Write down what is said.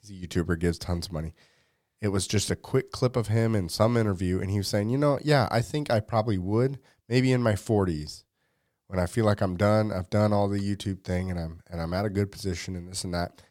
a YouTuber, gives tons of money. It was just a quick clip of him in some interview, and he was saying, you know, yeah, I think I probably would, maybe in my forties. When I feel like I'm done, I've done all the YouTube thing and I'm and I'm at a good position and this and that.